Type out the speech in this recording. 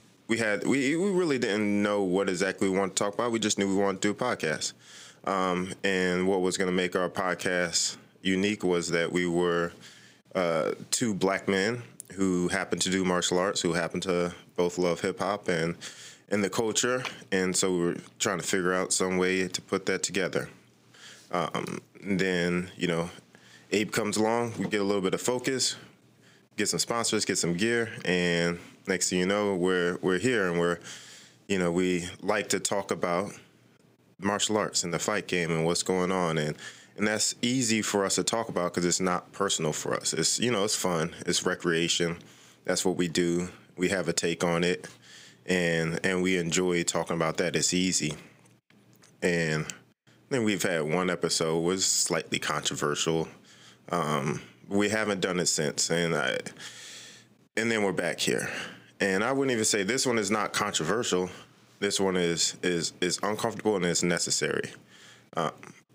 We had we, we really didn't know what exactly we wanted to talk about. We just knew we wanted to do a podcast, um, and what was going to make our podcast unique was that we were uh, two black men who happened to do martial arts, who happened to both love hip hop and and the culture, and so we were trying to figure out some way to put that together. Um, then you know, Abe comes along. We get a little bit of focus, get some sponsors, get some gear, and. Next thing you know, we're, we're here and we're, you know, we like to talk about martial arts and the fight game and what's going on. And, and that's easy for us to talk about because it's not personal for us. It's, you know, it's fun. It's recreation. That's what we do. We have a take on it and, and we enjoy talking about that. It's easy. And then we've had one episode was slightly controversial. Um, we haven't done it since. and I, And then we're back here. And I wouldn't even say this one is not controversial. This one is is is uncomfortable and it's necessary.